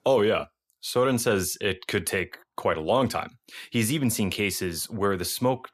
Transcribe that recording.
Oh, yeah. Soren says it could take quite a long time. He's even seen cases where the smoke